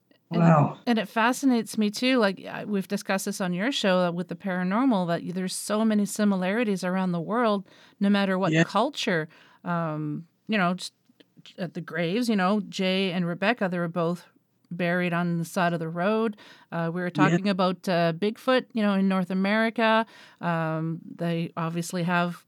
Wow. And, and it fascinates me, too. Like we've discussed this on your show uh, with the paranormal, that there's so many similarities around the world, no matter what yeah. culture, um, you know, just at the graves, you know, Jay and Rebecca, they were both buried on the side of the road. Uh, we were talking yeah. about uh, Bigfoot, you know, in North America. Um, they obviously have